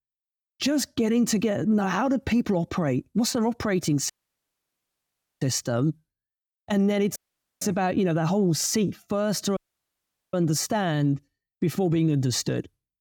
just getting to get you now how do people operate? What's their operating system? And then it's about, you know, the whole seat first to understand before being understood.